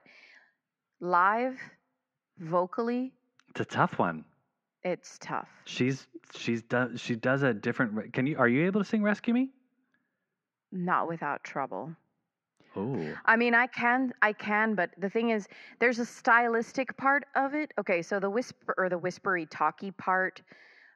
live vocally—it's a tough one. It's tough. She's she's does she does a different. Can you are you able to sing "Rescue Me"? Not without trouble. Oh, I mean, I can, I can, but the thing is, there's a stylistic part of it. Okay, so the whisper or the whispery talky part.